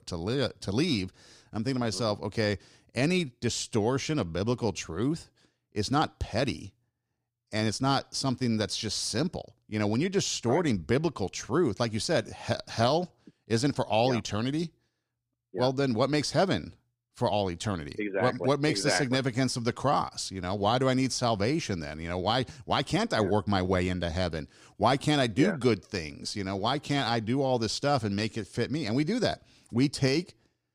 to li- to leave." I'm thinking to myself, "Okay, any distortion of biblical truth is not petty, and it's not something that's just simple." You know, when you're distorting right. biblical truth, like you said, he- hell isn't for all yeah. eternity yeah. well then what makes heaven for all eternity exactly. what, what makes exactly. the significance of the cross you know why do i need salvation then you know why why can't i work my way into heaven why can't i do yeah. good things you know why can't i do all this stuff and make it fit me and we do that we take